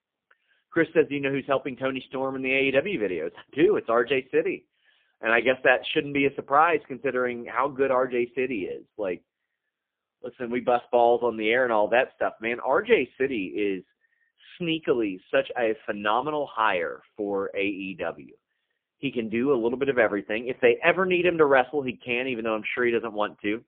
Chris says, "Do you know who's helping Tony Storm in the AEW videos?" I do. It's RJ City, and I guess that shouldn't be a surprise considering how good RJ City is. Like. Listen, we bust balls on the air and all that stuff. Man, RJ City is sneakily such a phenomenal hire for AEW. He can do a little bit of everything. If they ever need him to wrestle, he can, even though I'm sure he doesn't want to.